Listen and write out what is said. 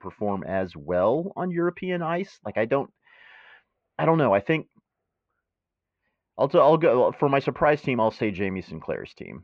perform as well on european ice like i don't i don't know i think i I'll I'll go for my surprise team. I'll say Jamie Sinclair's team.